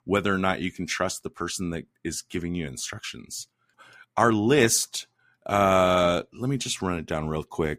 whether or not you can trust the person that is giving you instructions. Our list uh let me just run it down real